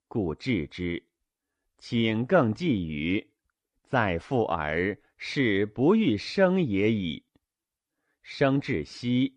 故治之。请更寄于，在富而是不欲生也已。生至息